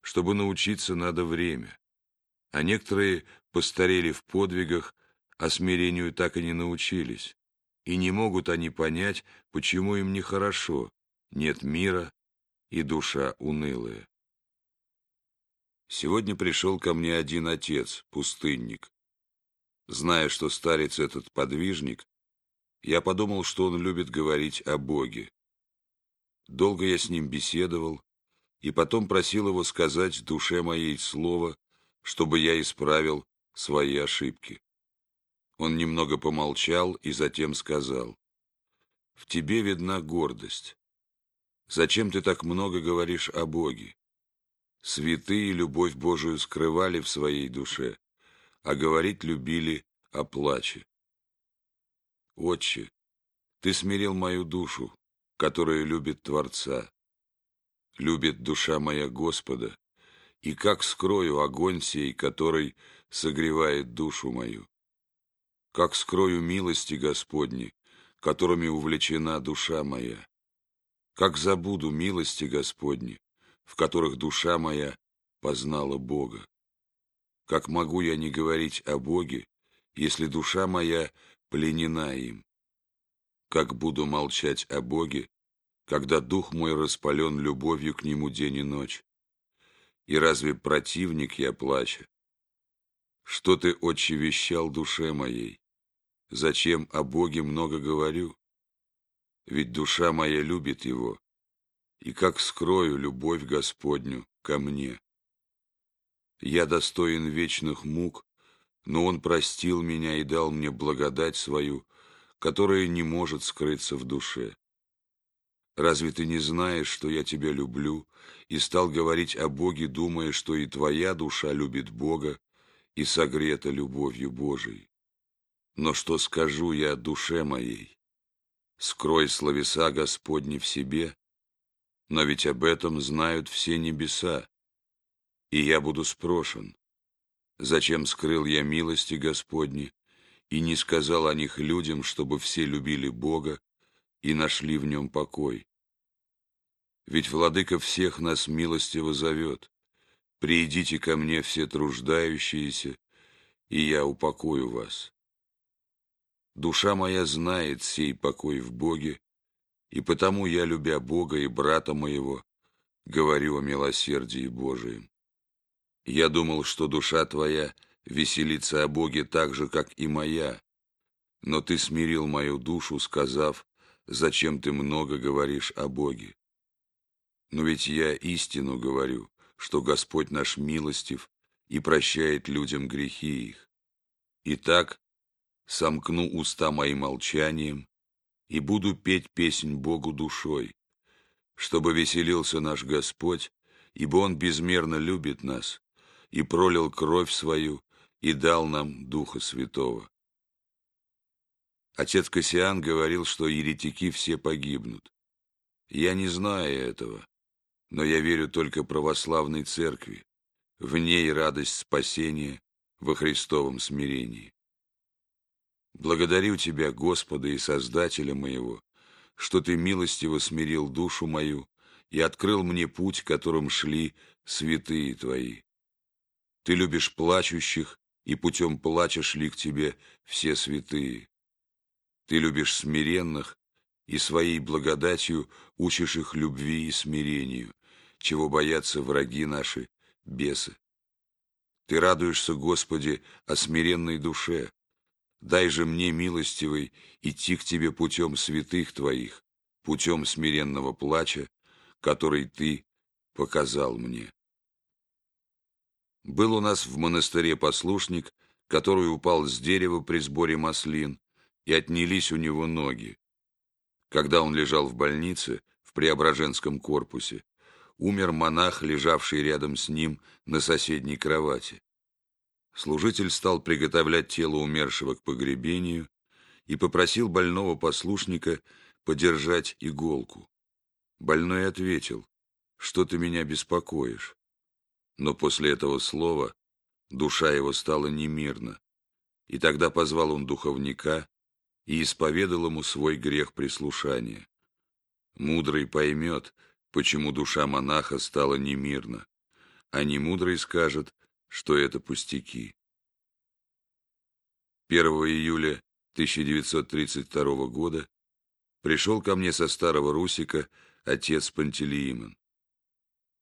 Чтобы научиться, надо время. А некоторые постарели в подвигах, а смирению так и не научились. И не могут они понять, почему им нехорошо, нет мира и душа унылая. Сегодня пришел ко мне один отец, пустынник. Зная, что старец этот подвижник, я подумал, что он любит говорить о Боге. Долго я с ним беседовал и потом просил его сказать в душе моей слово, чтобы я исправил свои ошибки. Он немного помолчал и затем сказал: В тебе видна гордость. Зачем ты так много говоришь о Боге? святые любовь Божию скрывали в своей душе, а говорить любили о плаче. Отче, ты смирил мою душу, которая любит Творца. Любит душа моя Господа, и как скрою огонь сей, который согревает душу мою. Как скрою милости Господни, которыми увлечена душа моя. Как забуду милости Господни, в которых душа моя познала Бога. Как могу я не говорить о Боге, если душа моя пленена им? Как буду молчать о Боге, когда дух мой распален любовью к Нему день и ночь? И разве противник я плачу? Что ты отче вещал душе моей? Зачем о Боге много говорю? Ведь душа моя любит Его и как скрою любовь Господню ко мне. Я достоин вечных мук, но Он простил меня и дал мне благодать свою, которая не может скрыться в душе. Разве ты не знаешь, что я тебя люблю, и стал говорить о Боге, думая, что и твоя душа любит Бога и согрета любовью Божией? Но что скажу я о душе моей? Скрой словеса Господне в себе — но ведь об этом знают все небеса. И я буду спрошен, зачем скрыл я милости Господни и не сказал о них людям, чтобы все любили Бога и нашли в нем покой. Ведь Владыка всех нас милостиво зовет. Придите ко мне все труждающиеся, и я упокою вас. Душа моя знает сей покой в Боге, и потому я, любя Бога и брата моего, говорю о милосердии Божием. Я думал, что душа твоя веселится о Боге так же, как и моя, но Ты смирил мою душу, сказав, зачем ты много говоришь о Боге? Но ведь я истину говорю, что Господь наш милостив и прощает людям грехи их. Итак, сомкну уста моим молчанием, и буду петь песнь Богу душой, чтобы веселился наш Господь, ибо Он безмерно любит нас и пролил кровь свою и дал нам Духа Святого. Отец Кассиан говорил, что еретики все погибнут. Я не знаю этого, но я верю только православной церкви, в ней радость спасения во Христовом смирении. Благодарю Тебя, Господа и Создателя моего, что Ты милостиво смирил душу мою и открыл мне путь, к которым шли святые Твои. Ты любишь плачущих, и путем плача шли к Тебе все святые. Ты любишь смиренных, и своей благодатью учишь их любви и смирению, чего боятся враги наши, бесы. Ты радуешься, Господи, о смиренной душе, дай же мне, милостивый, идти к тебе путем святых твоих, путем смиренного плача, который ты показал мне. Был у нас в монастыре послушник, который упал с дерева при сборе маслин, и отнялись у него ноги. Когда он лежал в больнице, в Преображенском корпусе, умер монах, лежавший рядом с ним на соседней кровати. Служитель стал приготовлять тело умершего к погребению и попросил больного послушника подержать иголку. Больной ответил, что ты меня беспокоишь. Но после этого слова душа его стала немирна, и тогда позвал он духовника и исповедал ему свой грех прислушания. Мудрый поймет, почему душа монаха стала немирна, а немудрый скажет, что это пустяки. 1 июля 1932 года пришел ко мне со Старого Русика отец Пантелеимон.